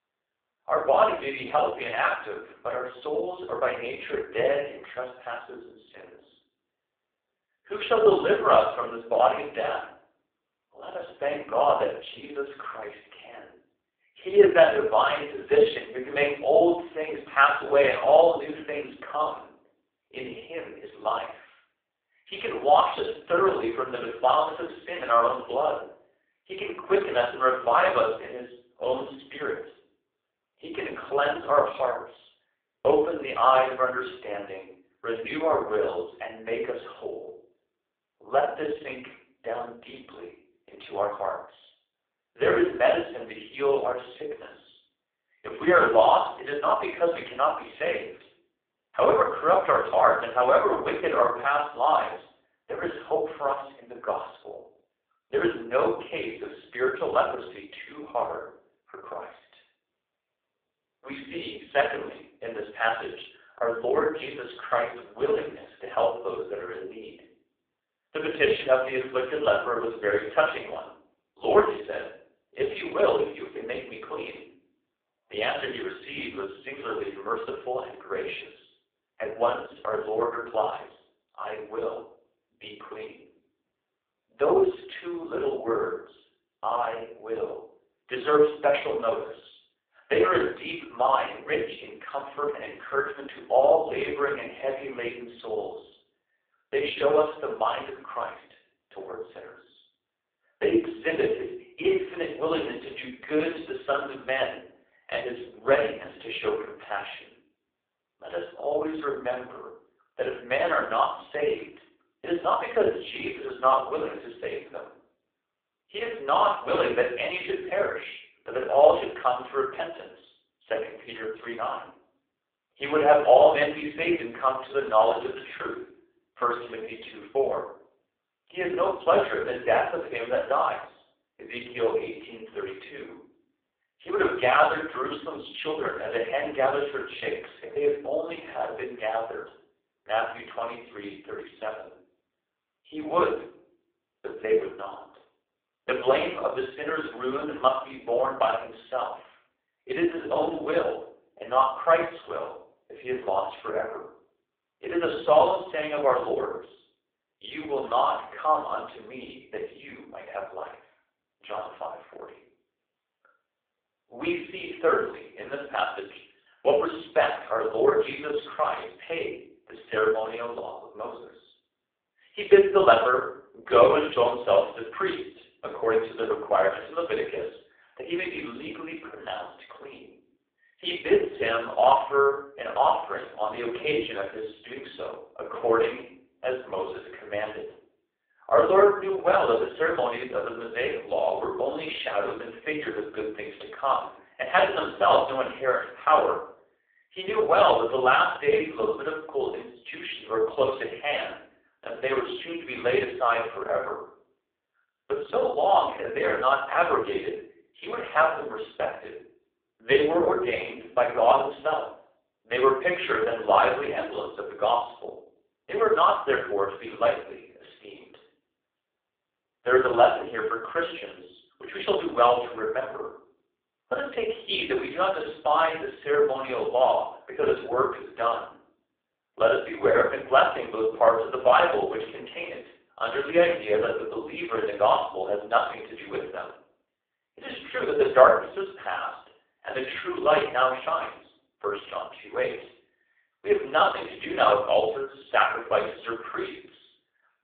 Our bodies may be healthy and active, but our souls are by nature dead in trespasses and sins. Who shall deliver us from this body of death? Let us thank God that Jesus Christ can. He is that divine physician who can make old things pass away and all new things come. In him is life. He can wash us thoroughly from the defilement of sin in our own blood, He can quicken us and revive us in His own spirit. He can cleanse our hearts, open the eyes of our understanding, renew our wills, and make us whole. Let this sink down deeply into our hearts. There is medicine to heal our sickness. If we are lost, it is not because we cannot be saved. However corrupt our hearts and however wicked our past lives, there is hope for us in the gospel. There is no case of spiritual leprosy too hard for Christ. We see, secondly, in this passage, our Lord Jesus Christ's willingness to help those that are in need. The petition of the afflicted leper was a very touching one. Lord, he said, if you will, you can make me clean. The answer he received was singularly merciful and gracious. At once our Lord replies, I will be clean. Those two little words, I will, deserve special notice. They are a deep mine rich in comfort and encouragement to all laboring and heavy laden souls. They show us the mind of Christ towards sinners. They exhibit his infinite willingness to do good to the sons of men and his readiness to show compassion. Let us always remember that if men are not saved, it is not because Jesus is not willing to save them. He is not willing that any should perish. But that all should come to repentance, Second Peter three nine, he would have all men be saved and come to the knowledge of the truth, First Timothy two 4. He has no pleasure in the death of him that dies, Ezekiel eighteen thirty two. He would have gathered Jerusalem's children as a hen gathers her chicks, if they had only had been gathered, Matthew twenty three thirty seven. He would, but they would not the blame of the sinner's ruin must be borne by himself it is his own will and not christ's will if he is lost forever it is a solemn saying of our lord's you will not come unto me that you might have life john 5:40 we see thirdly in this passage what respect our lord jesus christ paid the ceremonial law of moses he bids the leper Go and show himself to the priest, according to the requirement in Leviticus, that he may be legally pronounced clean. He bids him offer an offering on the occasion of his doing so, according as Moses commanded. Our Lord knew well that the ceremonies of the Mosaic law were only shadows and figures of good things to come, and had in themselves no inherent power. He knew well that the last days of the Levitical institutions were close at hand. And they were soon to be laid aside forever. But so long as they are not abrogated, he would have them respected. They were ordained by God Himself. They were pictures and lively emblems of the gospel. They were not, therefore, to be lightly esteemed. There is a lesson here for Christians which we shall do well to remember. Let us take heed that we do not despise the ceremonial law because its work is done let us beware of neglecting those parts of the Bible which contain it, under the idea that the believer in the gospel has nothing to do with them. It is true that the darkness is past, and the true light now shines, 1 John 2.8. We have nothing to do now with altars, sacrifices, or priests.